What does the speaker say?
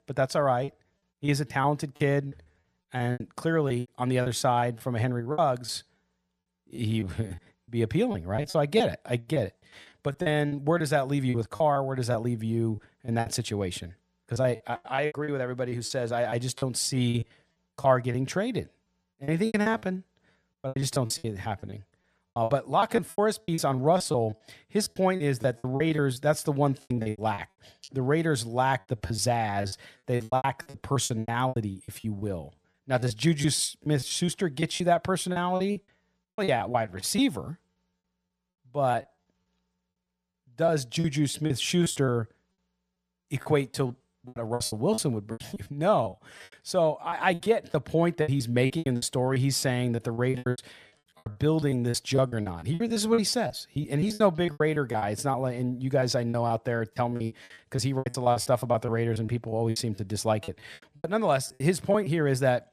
but that's all right. He is a talented kid. And clearly, on the other side from a Henry Ruggs, he would be appealing, right? So I get it. I get it. But then, where does that leave you with Carr? Where does that leave you in that situation? Because I, I agree with everybody who says I, I just don't see Carr getting traded. Anything can happen, but I just don't see it happening. Uh, but Locke and Forrest's piece on Russell, his point is that the Raiders, that's the one thing they lack. The Raiders lack the pizzazz. They lack the personality, if you will. Now, does Juju Smith Schuster get you that personality? Well, yeah, wide receiver. But does Juju Smith Schuster equate to what a Russell Wilson would bring you? No. So I, I get the point that he's making in the story. He's saying that the Raiders. Are building this juggernaut. He, this is what he says. He and he's no big Raider guy. It's not like and you guys I know out there tell me because he writes a lot of stuff about the Raiders and people always seem to dislike it. But nonetheless, his point here is that